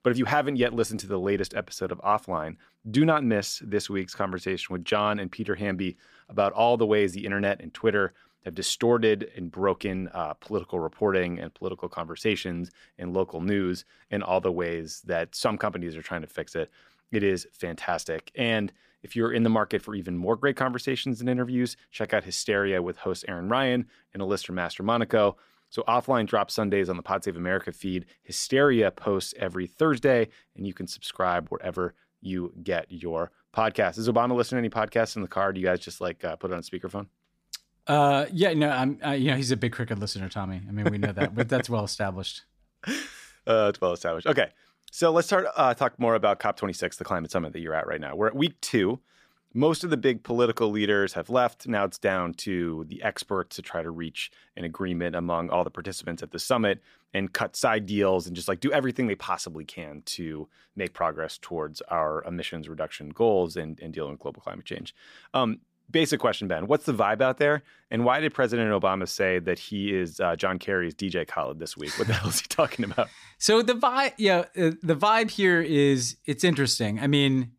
but if you haven't yet listened to the latest episode of Offline, do not miss this week's conversation with John and Peter Hamby about all the ways the internet and Twitter have distorted and broken uh, political reporting and political conversations and local news in all the ways that some companies are trying to fix it. It is fantastic. And if you're in the market for even more great conversations and interviews, check out Hysteria with host Aaron Ryan and a list from Master Monaco. So offline drop Sundays on the Pod Save America feed. Hysteria posts every Thursday and you can subscribe wherever you get your podcasts. Is Obama listening to any podcasts in the car? Do you guys just like uh, put it on speakerphone? Uh yeah, no, I'm uh, you know he's a big cricket listener, Tommy. I mean, we know that, but that's well established. uh it's well established. Okay. So let's start uh talk more about COP26, the climate summit that you're at right now. We're at week two. Most of the big political leaders have left. Now it's down to the experts to try to reach an agreement among all the participants at the summit and cut side deals and just like do everything they possibly can to make progress towards our emissions reduction goals and, and dealing with global climate change. Um Basic question, Ben. What's the vibe out there, and why did President Obama say that he is uh, John Kerry's DJ Khaled this week? What the hell is he talking about? so the vibe, yeah, uh, the vibe here is it's interesting. I mean,